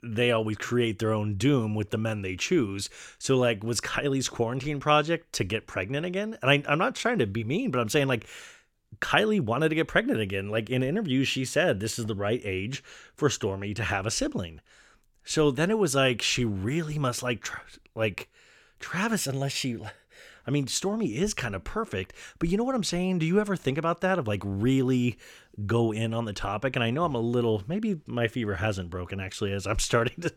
they always create their own doom with the men they choose. So, like, was Kylie's quarantine project to get pregnant again? And I, am not trying to be mean, but I'm saying like Kylie wanted to get pregnant again. Like in interviews, she said this is the right age for Stormy to have a sibling. So then it was like she really must like tra- like Travis, unless she. I mean, Stormy is kind of perfect, but you know what I'm saying? Do you ever think about that of like really go in on the topic? And I know I'm a little, maybe my fever hasn't broken actually as I'm starting to,